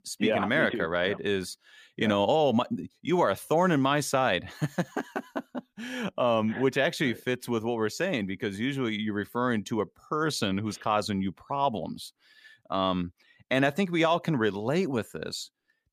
speak yeah, in America, right? Yeah. Is, you yeah. know, oh, my, you are a thorn in my side, um, which actually fits with what we're saying because usually you're referring to a person who's causing you problems. Um, and I think we all can relate with this